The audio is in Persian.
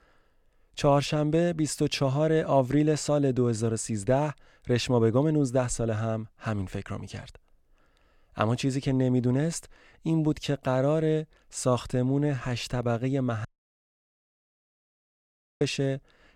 چهارشنبه 24 آوریل سال 2013 رشما بگم 19 ساله هم همین فکر رو میکرد اما چیزی که نمیدونست این بود که قرار ساختمون هشت طبقه محل بشه